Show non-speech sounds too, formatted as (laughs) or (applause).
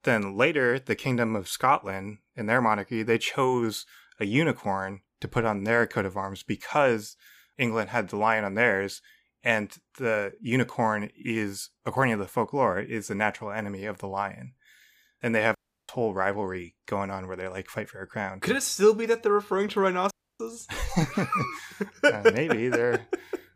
then later, the Kingdom of Scotland and their monarchy, they chose a unicorn to put on their coat of arms because england had the lion on theirs and the unicorn is according to the folklore is the natural enemy of the lion and they have whole rivalry going on where they're like fight for a crown could it still be that they're referring to rhinoceroses (laughs) uh, maybe they're